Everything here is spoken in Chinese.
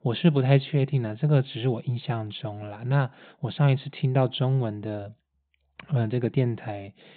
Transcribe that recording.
我是不太确定了、啊，这个只是我印象中啦。那我上一次听到中文的，嗯、呃，这个电台